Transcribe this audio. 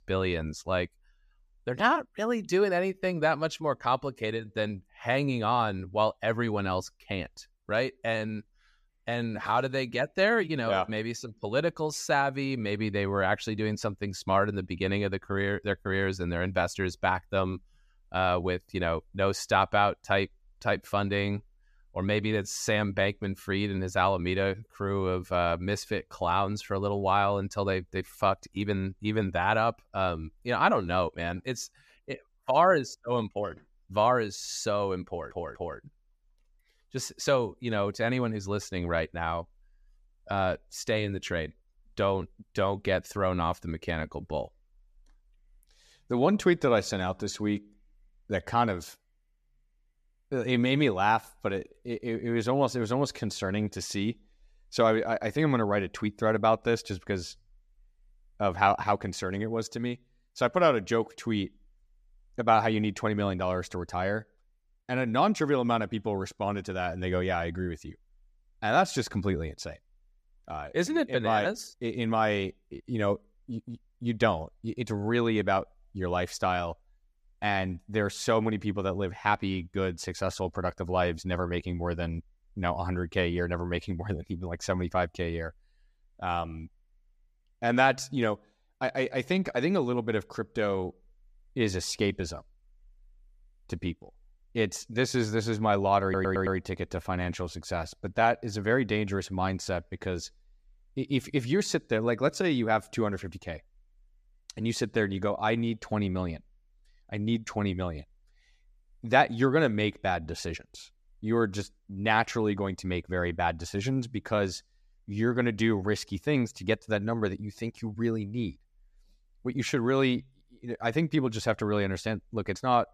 billions like they're not really doing anything that much more complicated than hanging on while everyone else can't, right? And and how do they get there? You know, yeah. maybe some political savvy. Maybe they were actually doing something smart in the beginning of the career, their careers, and their investors backed them uh, with you know no stop out type type funding. Or maybe it's Sam Bankman-Fried and his Alameda crew of uh, misfit clowns for a little while until they they fucked even even that up. Um, you know, I don't know, man. It's it, VAR is so important. VAR is so important. Just so you know, to anyone who's listening right now, uh, stay in the trade. Don't don't get thrown off the mechanical bull. The one tweet that I sent out this week that kind of it made me laugh but it, it, it was almost it was almost concerning to see so I, I think i'm going to write a tweet thread about this just because of how, how concerning it was to me so i put out a joke tweet about how you need $20 million to retire and a non-trivial amount of people responded to that and they go yeah i agree with you and that's just completely insane uh, isn't it in, bananas? My, in my you know you, you don't it's really about your lifestyle and there are so many people that live happy, good, successful, productive lives, never making more than you know 100k a year, never making more than even like 75k a year, um, and that's you know, I, I think I think a little bit of crypto is escapism to people. It's this is this is my lottery ticket to financial success, but that is a very dangerous mindset because if, if you sit there, like let's say you have 250k and you sit there and you go, I need 20 million i need 20 million that you're going to make bad decisions you're just naturally going to make very bad decisions because you're going to do risky things to get to that number that you think you really need what you should really i think people just have to really understand look it's not